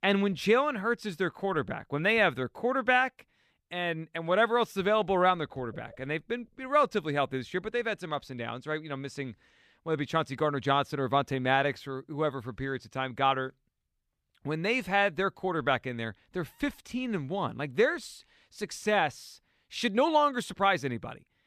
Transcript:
And when Jalen Hurts is their quarterback, when they have their quarterback and, and whatever else is available around their quarterback, and they've been, been relatively healthy this year, but they've had some ups and downs, right? You know, missing whether it be Chauncey Gardner Johnson or Evante Maddox or whoever for periods of time, Goddard. When they've had their quarterback in there, they're 15 and one. Like their s- success should no longer surprise anybody.